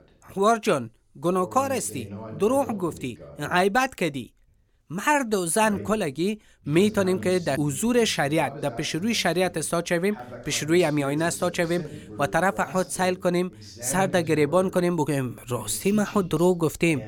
خوار گناکارستی گناکار استی گفتی غیبت کدی مرد و زن کلگی میتونیم که در حضور شریعت در پیش روی شریعت استا پیش روی و طرف حد سیل کنیم سر در گریبان کنیم بگیم راستی ما حد دروغ گفتیم